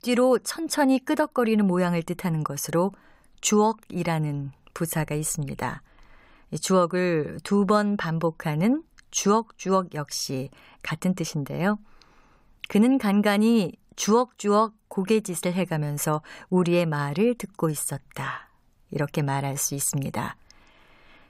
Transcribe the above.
천천히 끄덕거리는 모양을 뜻하는 것으로 주억이라는 부사가 있습니다. 주억을 두번 반복하는 주억주억 역시 같은 뜻인데요. 그는 간간이 주억주억 고개짓을 해가면서 우리의 말을 듣고 있었다. 이렇게 말할 수 있습니다.